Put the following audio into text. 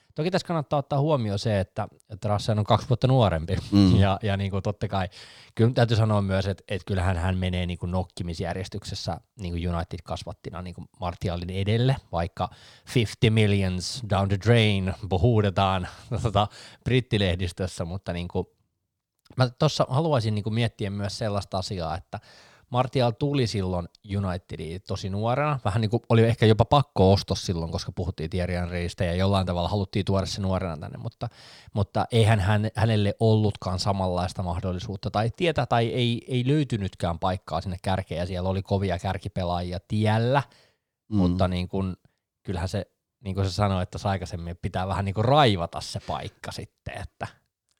Toki tässä kannattaa ottaa huomioon se, että, että Rassan on kaksi vuotta nuorempi, mm-hmm. ja, ja niin tottakai kyllä täytyy sanoa myös, että, että kyllähän hän menee niin kuin nokkimisjärjestyksessä niin United-kasvattina niin Martialin edelle, vaikka 50 millions down the drain puhutetaan tuota brittilehdistössä, mutta niin kuin, mä tuossa haluaisin niin kuin miettiä myös sellaista asiaa, että Martial tuli silloin Unitediin tosi nuorena, vähän niin kuin oli ehkä jopa pakko ostos silloin, koska puhuttiin Tierian Reistä ja jollain tavalla haluttiin tuoda se nuorena tänne, mutta, mutta, eihän hänelle ollutkaan samanlaista mahdollisuutta tai tietä tai ei, ei löytynytkään paikkaa sinne kärkeen ja siellä oli kovia kärkipelaajia tiellä, mm. mutta niin kuin, kyllähän se, niin kuin se sanoi, että se aikaisemmin pitää vähän niin kuin raivata se paikka sitten, että.